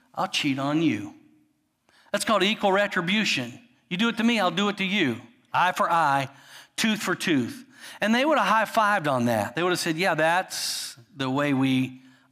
I'll cheat on you. That's called equal retribution. You do it to me, I'll do it to you. Eye for eye, tooth for tooth. And they would have high fived on that. They would have said, Yeah, that's the way we